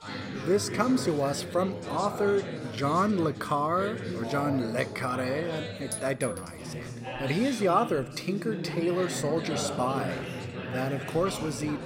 this comes to us from author john lecar or john lecaré I, I don't know how you say it but he is the author of tinker tailor soldier spy that of course was the